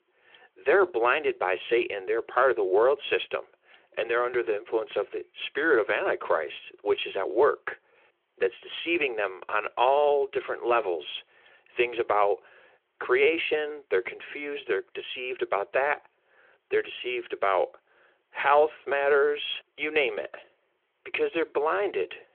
They're blinded by Satan, they're part of the world system, and they're under the influence of the spirit of Antichrist, which is at work, that's deceiving them on all different levels. Things about creation, they're confused, they're deceived about that, they're deceived about health matters, you name it, because they're blinded